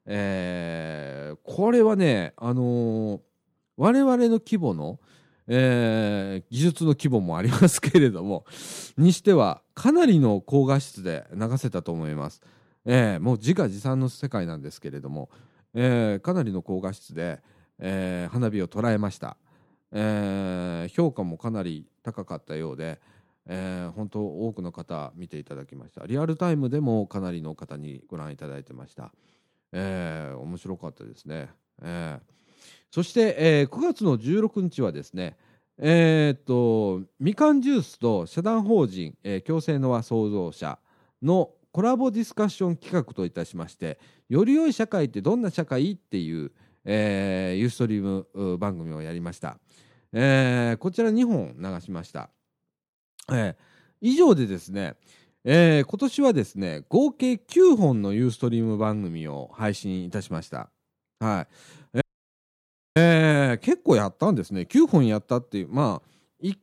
、えー、これはね、あのー、我々の規模の、えー、技術の規模もありますけれどもにしてはかなりの高画質で流せたと思います、えー、もう自家自産の世界なんですけれども、えー、かなりの高画質で、えー、花火を捉えました、えー、評価もかなり高かったようで、えー、本当多くの方見ていただきましたリアルタイムでもかなりの方にご覧いただいてました、えー、面白かったですね、えーそして、えー、9月の16日はですね、えー、と、みかんジュースと社団法人、えー、共生の和創造者のコラボディスカッション企画といたしまして、より良い社会ってどんな社会っていう、えー、ユーストリーム番組をやりました。えー、こちら2本流しました。えー、以上でですね、えー、今年はですね、合計9本のユーストリーム番組を配信いたしました。はいえー、結構やったんですね、9本やったっていう、まあ